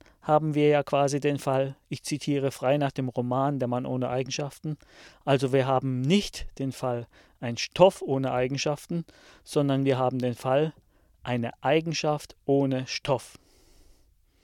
haben wir ja quasi den Fall. Ich zitiere frei nach dem Roman der Mann ohne Eigenschaften. Also wir haben nicht den Fall ein Stoff ohne Eigenschaften, sondern wir haben den Fall. Eine Eigenschaft ohne Stoff.